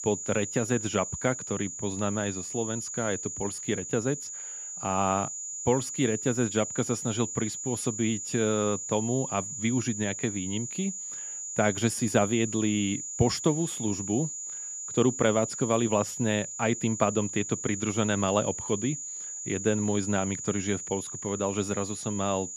pod reťazec Žabka, ktorý poznáme aj zo Slovenska. Je to polský reťazec. A polský reťazec Žabka sa snažil prispôsobiť tomu a využiť nejaké výnimky, takže si zaviedli poštovú službu, ktorú prevádzkovali vlastne aj tým pádom tieto pridružené malé obchody, Jeden môj známy, ktorý žije v Polsku, povedal, že zrazu som mal